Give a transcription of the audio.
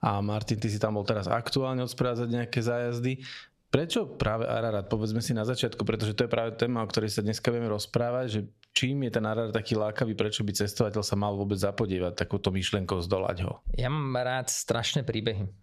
a Martin, ty si tam bol teraz aktuálne odsprázať nejaké zájazdy. Prečo práve Ararat? Povedzme si na začiatku, pretože to je práve téma, o ktorej sa dneska vieme rozprávať, že Čím je ten nárad taký lákavý, prečo by cestovateľ sa mal vôbec zapodievať takúto myšlienku zdolať ho? Ja mám rád strašné príbehy.